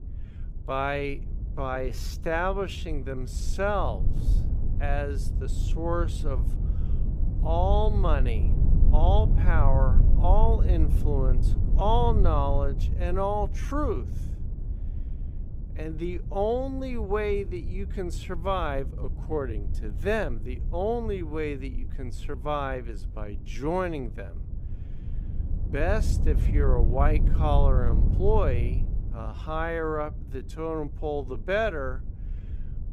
by, by establishing themselves. As the source of all money, all power, all influence, all knowledge, and all truth. And the only way that you can survive, according to them, the only way that you can survive is by joining them. Best if you're a white collar employee, uh, higher up the totem pole, the better.